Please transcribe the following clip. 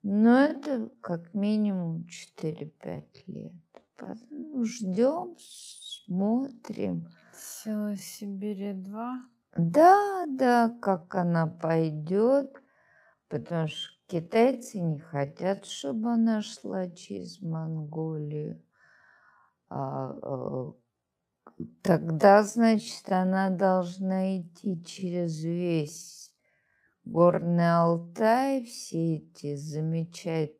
Но это как минимум 4-5 лет. ждем, смотрим. Сила Сибири-2? Да, да, как она пойдет. Потому что китайцы не хотят, чтобы она шла через Монголию. Тогда, значит, она должна идти через весь Горный Алтай, все эти